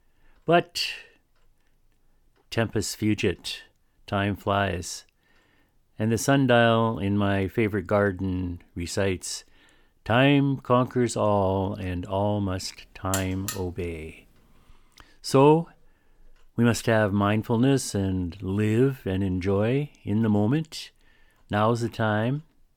But Tempus Fugit, time flies and the sundial in my favorite garden recites time conquers all and all must time obey so we must have mindfulness and live and enjoy in the moment now is the time